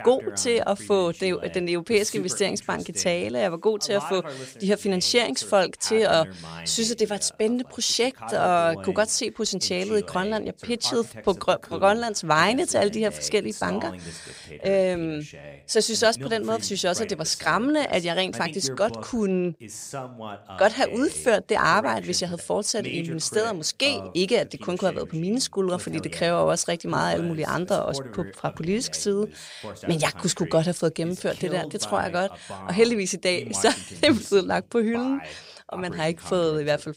god til at få det, den europæiske investeringsbank i tale. Jeg var god til at få de her finansieringsfolk til at synes at det var et spændende projekt og kunne godt se potentialet i Grønland. Jeg pitchede på, Grø- på Grønlands vegne til alle de her forskellige banker. Øhm, så jeg synes også på den måde synes jeg også at det var skræmmende at jeg rent faktisk godt kunne godt have udført det arbejde, hvis jeg havde fortsat i mine steder. Måske ikke, at det kun kunne have været på mine skuldre, fordi det kræver jo også rigtig meget af alle mulige andre, også på, fra politisk side. Men jeg kunne sgu godt have fået gennemført det der, det tror jeg godt. Og heldigvis i dag, så er det blevet lagt på hylden, og man har ikke fået i hvert fald